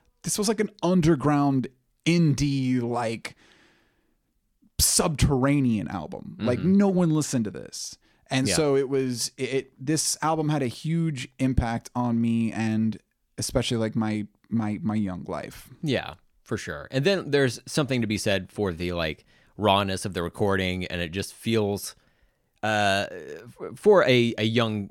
this was like an underground indie like subterranean album mm-hmm. like no one listened to this and yeah. so it was it, it this album had a huge impact on me and especially like my my my young life yeah for sure and then there's something to be said for the like rawness of the recording and it just feels uh, for a, a young